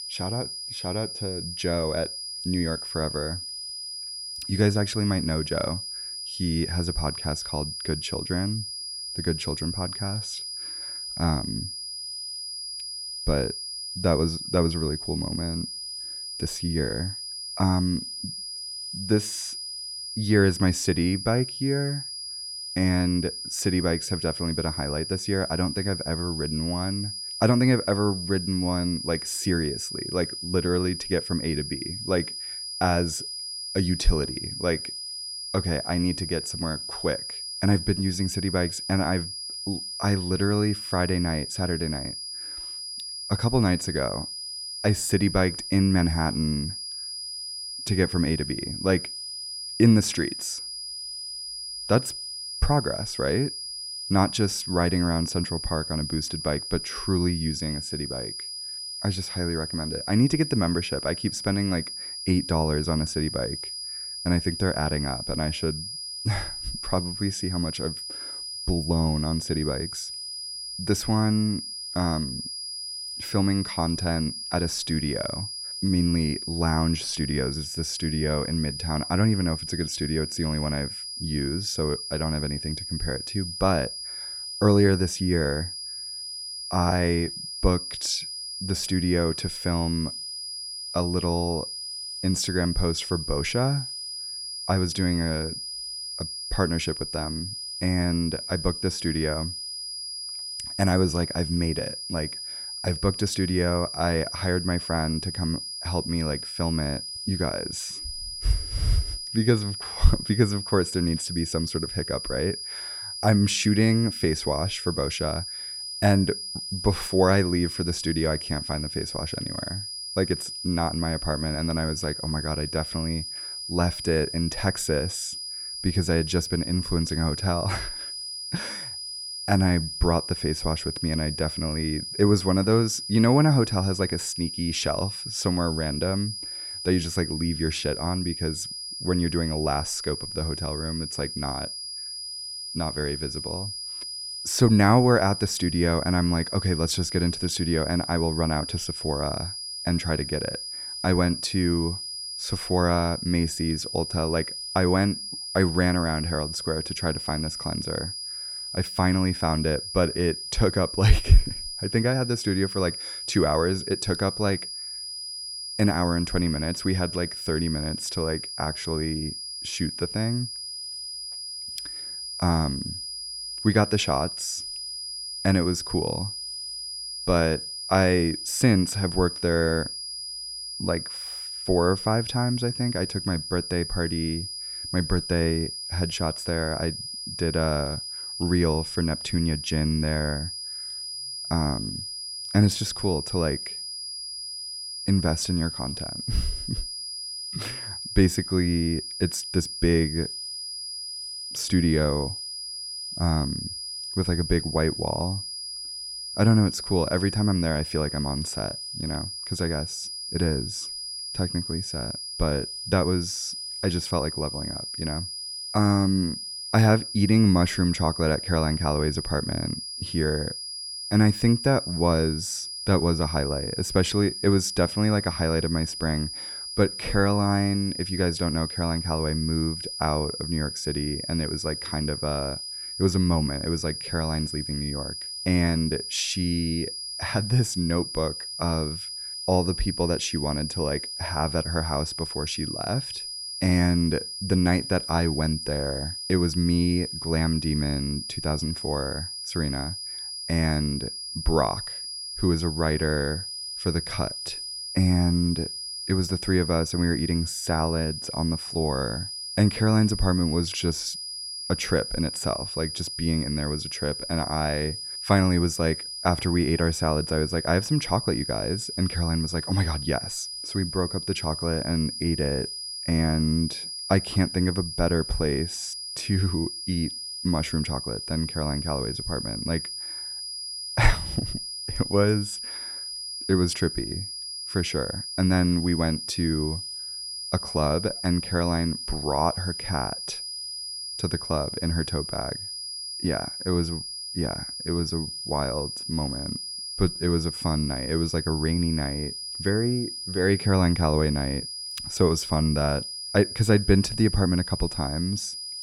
shout out shout out to Joe at New York Forever. You guys actually might know Joe. He has a podcast called Good Children, the Good Children podcast. Um, but that was that was a really cool moment this year. Um this year is my city bike year and city bikes have definitely been a highlight this year. I don't think I've ever ridden one. I don't think I've ever ridden one like seriously, like literally to get from A to B. Like as a utility like okay i need to get somewhere quick and i've been using city bikes and i've i literally friday night saturday night a couple nights ago i city biked in manhattan to get from a to b like in the streets that's progress right not just riding around central park on a boosted bike but truly using a city bike I just highly recommend it. I need to get the membership. I keep spending like $8 on a city bike, and I think they're adding up, and I should probably see how much I've blown on city bikes. This one, um, filming content at a studio, mainly Lounge Studios, is the studio in Midtown. I don't even know if it's a good studio. It's the only one I've used, so I don't have anything to compare it to. But earlier this year, I booked the studio to film a little Instagram post for Bosha. I was doing a, a partnership with them and I booked the studio. And I was like I've made it. Like I've booked a studio, I hired my friend to come help me like film it, you guys. because of cu- because of course there needs to be some sort of hiccup, right? I'm shooting face wash for Bosha and before i leave for the studio i can't find the face wash anywhere like it's not in my apartment and then i was like oh my god i definitely left it in texas because i had just been influencing a hotel and i brought the face wash with me and i definitely it was one of those you know when a hotel has like a sneaky shelf somewhere random that you just like leave your shit on because when you're doing a last scope of the hotel room it's like not not very visible so now we're at the studio and i'm like okay let's just get into the studio and i will run out to sephora and try to get it i went to sephora macy's ulta like i went i ran around harold square to try to find this cleanser i finally found it but it took up like i think i had the studio for like two hours it took up like an hour and 20 minutes we had like 30 minutes to like actually shoot the thing um We got the shots and it was cool. But I since have worked there like four or five times, I think. I took my birthday party, my birthday headshots there. I did a reel for Neptunia Gin there. Um, And it's just cool to like invest in your content. Basically, it's this big studio. Um with like a big white wall. I don't know it's cool every time I'm there I feel like I'm on set, you know, because I guess it is technically set, but that was I just felt like leveling up, you know um I have eating mushroom chocolate at Caroline Calloway's apartment here and I think that was that was a highlight, especially it was definitely like a highlight of my spring but Caroline, if you guys don't know, Caroline Calloway moved out of New York City and it was like kind of a it was a moment it was like caroline's leaving new york and she had this notebook of all the people that she wanted to like have at her house before she left and the night that i went there it was me glam demon 2004 serena and brock who is a writer for the cut and it was the three of us and we were eating salads on the floor and caroline's apartment was just a trip in itself like just being in there was a trip and i finally was like after we ate our salads i was like i have some chocolate you guys and caroline was like oh my god yes so we broke up the chocolate and ate it and i can't think of a better place to eat mushroom chocolate than caroline calloway's apartment like it was it was trippy for sure and then we went to a club and caroline brought her cat to the club in her tote bag yeah it was yeah it was a wild moment but it was a fun night it was like a rainy night very very Caroline Calloway night so it was fun that I because I'd been to the apartment a couple times